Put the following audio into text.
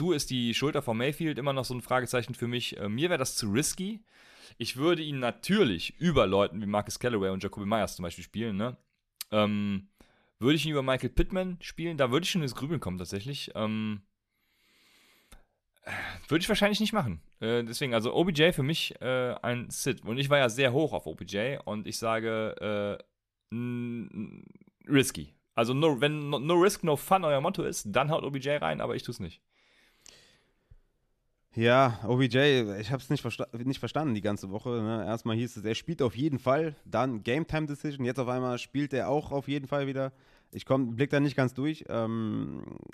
ist die Schulter von Mayfield immer noch so ein Fragezeichen für mich. Äh, mir wäre das zu risky. Ich würde ihn natürlich über Leuten wie Marcus Callaway und Jacoby Myers zum Beispiel spielen, ne? Ähm, würde ich lieber Michael Pittman spielen, da würde ich schon ins Grübeln kommen tatsächlich. Ähm, würde ich wahrscheinlich nicht machen. Äh, deswegen, also OBJ für mich äh, ein Sit. Und ich war ja sehr hoch auf OBJ und ich sage äh, n- n- risky. Also, no, wenn no, no risk, no fun euer Motto ist, dann haut OBJ rein, aber ich tue es nicht. Ja, OBJ, ich habe es nicht, versta- nicht verstanden die ganze Woche. Ne? Erstmal hieß es, er spielt auf jeden Fall, dann Game-Time-Decision. Jetzt auf einmal spielt er auch auf jeden Fall wieder. Ich komme Blick da nicht ganz durch. Ähm,